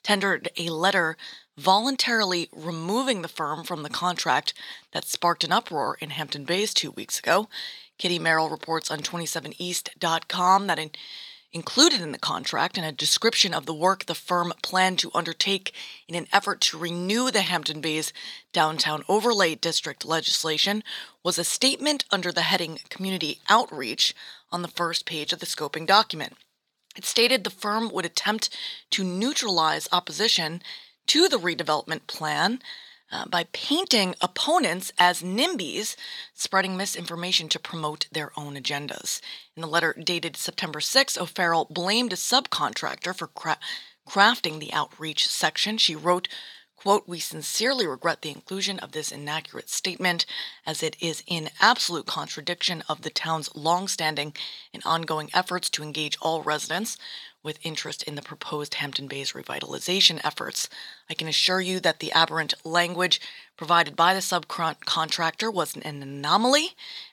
tendered a letter. Voluntarily removing the firm from the contract that sparked an uproar in Hampton Bays two weeks ago. Kitty Merrill reports on 27east.com that in included in the contract and a description of the work the firm planned to undertake in an effort to renew the Hampton Bays downtown overlay district legislation was a statement under the heading Community Outreach on the first page of the scoping document. It stated the firm would attempt to neutralize opposition to the redevelopment plan uh, by painting opponents as nimby's spreading misinformation to promote their own agendas in a letter dated september 6 o'farrell blamed a subcontractor for cra- crafting the outreach section she wrote quote we sincerely regret the inclusion of this inaccurate statement as it is in absolute contradiction of the town's long-standing and ongoing efforts to engage all residents. With interest in the proposed Hampton Bays revitalization efforts. I can assure you that the aberrant language provided by the subcontractor was an anomaly